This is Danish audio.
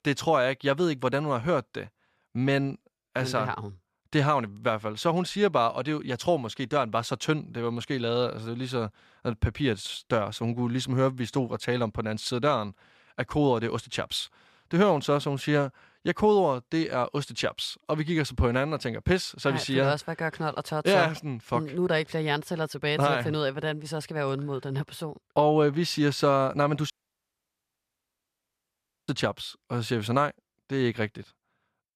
det tror jeg ikke. Jeg ved ikke, hvordan hun har hørt det. Men altså. Men det har hun. Det har hun i hvert fald. Så hun siger bare, og det, er, jeg tror måske, døren var så tynd, det var måske lavet, altså lige så et papirets dør, så hun kunne ligesom høre, at vi stod og talte om på den anden side af døren, at koder det er ostechaps. Det hører hun så, så hun siger, jeg ja, koder det er ostechaps. Og, og vi kigger så altså på hinanden og tænker, pis, og så Ej, vi siger... Nej, det er også bare gøre knold og tørt, så, er aften, fuck. Men, nu er der ikke flere jernceller tilbage nej. så til at finde ud af, hvordan vi så skal være uden mod den her person. Og øh, vi siger så, nej, men du siger ostechaps. Og, og så siger vi så, nej, det er ikke rigtigt.